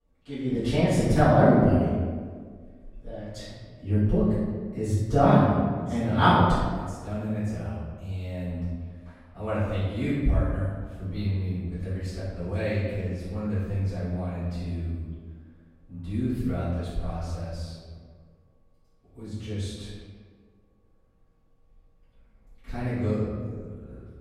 give you the chance to tell everybody that your book is done it's and done. out. It's done and it's out. And I want to thank you, partner, for being me with every step of the way. Because one of the things I wanted to do throughout this process was just kind of go